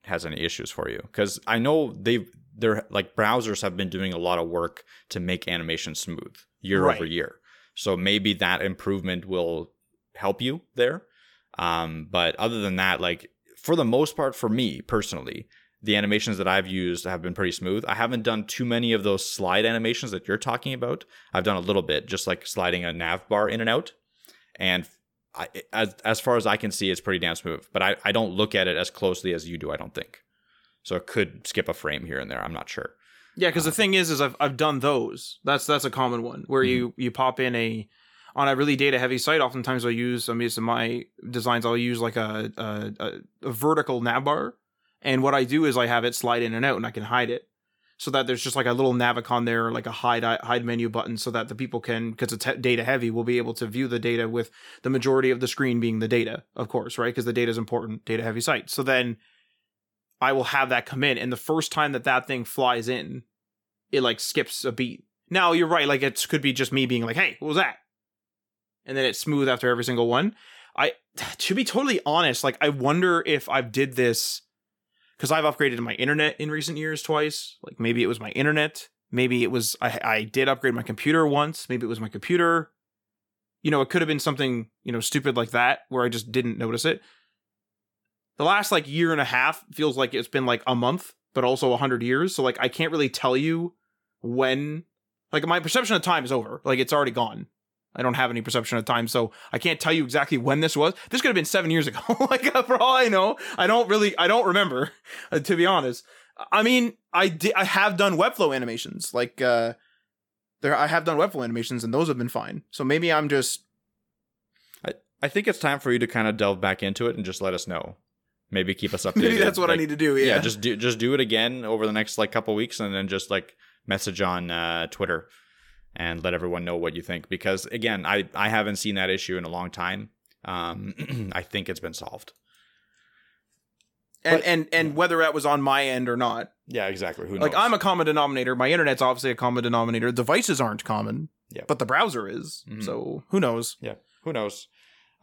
has any issues for you. Cause I know they've they're like browsers have been doing a lot of work to make animation smooth year right. over year. So maybe that improvement will help you there. Um, but other than that, like for the most part for me personally the animations that i've used have been pretty smooth i haven't done too many of those slide animations that you're talking about i've done a little bit just like sliding a nav bar in and out and I, as, as far as i can see it's pretty damn smooth but I, I don't look at it as closely as you do i don't think so it could skip a frame here and there i'm not sure yeah because uh, the thing is is I've, I've done those that's that's a common one where mm-hmm. you you pop in a on a really data heavy site, oftentimes I will use, I mean, some of my designs, I'll use like a a, a, a vertical navbar. And what I do is I have it slide in and out and I can hide it so that there's just like a little navicon there, like a hide, hide menu button so that the people can, because it's he- data heavy, will be able to view the data with the majority of the screen being the data, of course, right? Because the data is important, data heavy site. So then I will have that come in. And the first time that that thing flies in, it like skips a beat. Now you're right, like it could be just me being like, hey, what was that? And then it's smooth after every single one. I to be totally honest, like I wonder if I've did this. Cause I've upgraded my internet in recent years twice. Like maybe it was my internet. Maybe it was I, I did upgrade my computer once. Maybe it was my computer. You know, it could have been something, you know, stupid like that, where I just didn't notice it. The last like year and a half feels like it's been like a month, but also a hundred years. So like I can't really tell you when. Like my perception of time is over. Like it's already gone. I don't have any perception of time, so I can't tell you exactly when this was. This could have been seven years ago, oh my God, for all I know. I don't really, I don't remember, uh, to be honest. I mean, I di- I have done webflow animations, like uh there, I have done webflow animations, and those have been fine. So maybe I'm just. I, I think it's time for you to kind of delve back into it and just let us know. Maybe keep us updated. maybe that's what like, I need to do. Yeah. yeah, just do, just do it again over the next like couple weeks, and then just like message on uh, Twitter. And let everyone know what you think, because again, I, I haven't seen that issue in a long time. Um, I think it's been solved. And but, and, and yeah. whether that was on my end or not, yeah, exactly. Who knows? Like I'm a common denominator. My internet's obviously a common denominator. Devices aren't common, yeah. but the browser is. Mm-hmm. So who knows? Yeah, who knows?